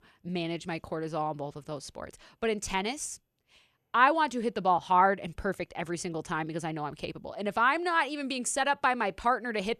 manage my cortisol in both of those sports. But in tennis, I want to hit the ball hard and perfect every single time because I know I'm capable. And if I'm not even being set up by my partner to hit